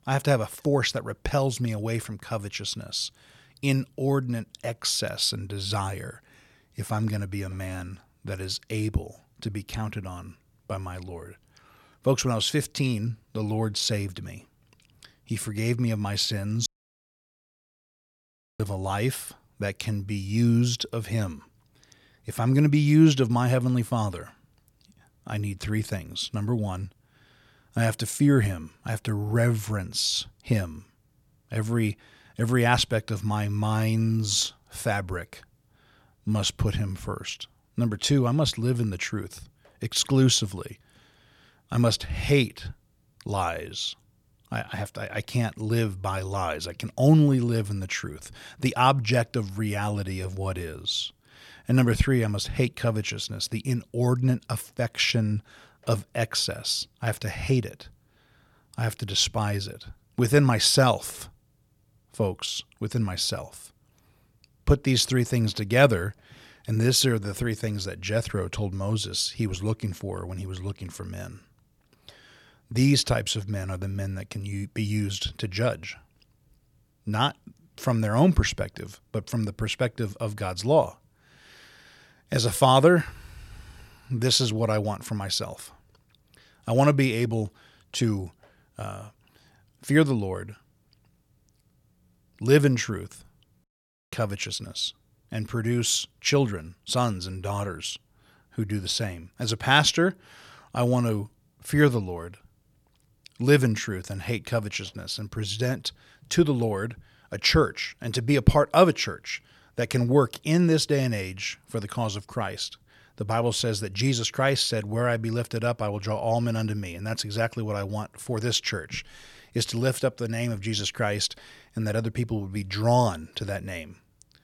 i have to have a force that repels me away from covetousness, inordinate excess and desire, if i'm going to be a man that is able to be counted on by my lord. folks, when i was 15, the lord saved me. He forgave me of my sins, live a life that can be used of Him. If I'm going to be used of my Heavenly Father, I need three things. Number one, I have to fear Him, I have to reverence Him. Every every aspect of my mind's fabric must put Him first. Number two, I must live in the truth exclusively, I must hate lies i have to i can't live by lies i can only live in the truth the objective of reality of what is and number three i must hate covetousness the inordinate affection of excess i have to hate it i have to despise it. within myself folks within myself put these three things together and these are the three things that jethro told moses he was looking for when he was looking for men. These types of men are the men that can u- be used to judge, not from their own perspective, but from the perspective of God's law. As a father, this is what I want for myself I want to be able to uh, fear the Lord, live in truth, covetousness, and produce children, sons, and daughters who do the same. As a pastor, I want to fear the Lord live in truth and hate covetousness and present to the Lord a church and to be a part of a church that can work in this day and age for the cause of Christ. The Bible says that Jesus Christ said where I be lifted up I will draw all men unto me and that's exactly what I want for this church is to lift up the name of Jesus Christ and that other people would be drawn to that name.